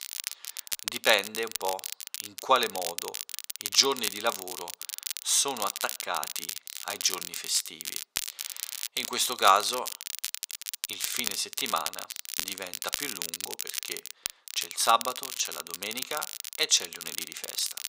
Dipende un po' in quale modo i giorni di lavoro sono attaccati ai giorni festivi. In questo caso... Il fine settimana diventa più lungo perché c'è il sabato, c'è la domenica e c'è il lunedì di festa.